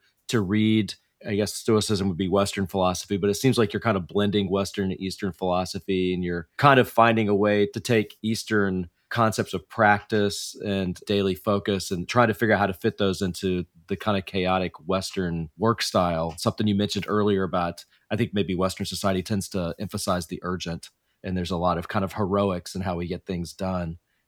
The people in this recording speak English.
to read, I guess stoicism would be Western philosophy, but it seems like you're kind of blending Western and Eastern philosophy and you're kind of finding a way to take Eastern concepts of practice and daily focus and try to figure out how to fit those into the kind of chaotic western work style something you mentioned earlier about i think maybe western society tends to emphasize the urgent and there's a lot of kind of heroics in how we get things done